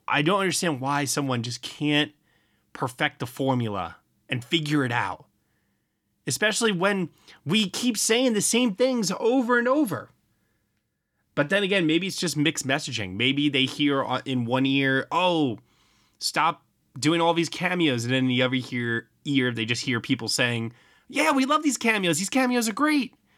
i don't understand why someone just can't perfect the formula and figure it out especially when we keep saying the same things over and over but then again, maybe it's just mixed messaging. Maybe they hear in one ear, oh, stop doing all these cameos. And then the other ear, they just hear people saying, yeah, we love these cameos. These cameos are great.